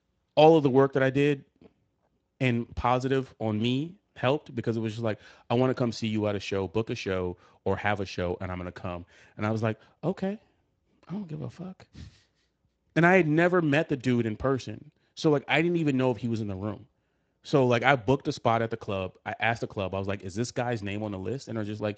all of the work that i did and positive on me helped because it was just like i want to come see you at a show book a show or have a show and i'm gonna come and i was like okay i don't give a fuck and i had never met the dude in person so like i didn't even know if he was in the room so, like, I booked a spot at the club. I asked the club. I was like, is this guy's name on the list? And they're just